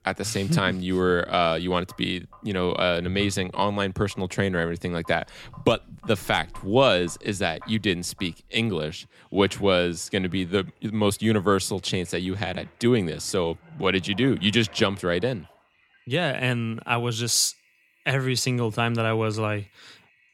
at the same time you were uh, you wanted to be you know uh, an amazing online personal trainer or anything like that. But the fact was is that you didn't speak English, which was going to be the most universal chance that you had at doing this. So what did you do? You just jumped right in. Yeah, and I was just every single time that i was like